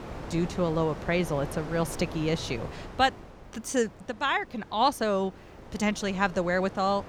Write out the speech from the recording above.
Due to a low appraisal, it's a real sticky issue. But to, the buyer can also potentially have the wherewithal